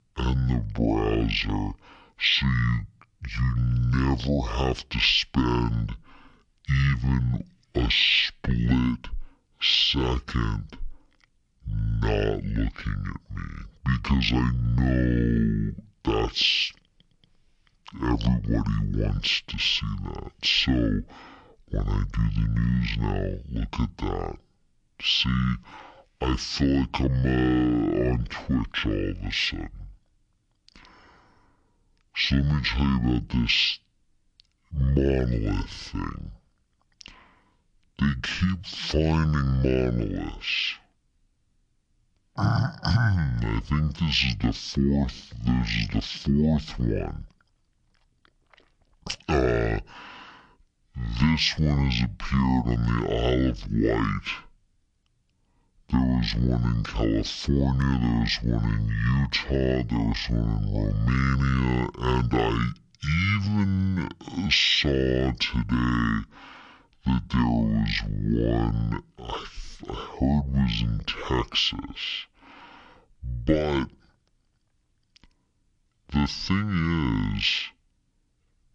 and the browser, so you, you never have to spend even a split second, not looking at me because I know that's everybody wants to see that. So when I do the news now, look at that. See, I feel like I'm uh, on Twitch all of a sudden. So let me tell you about this monolith thing. They keep finding monoliths. I think this is the fourth. This is the fourth one. Uh, this one has appeared on the Isle of Wight. There was one in California. There was one in Utah. There was one in Romania. And I even saw today that there was one I heard was in Texas. But the thing is,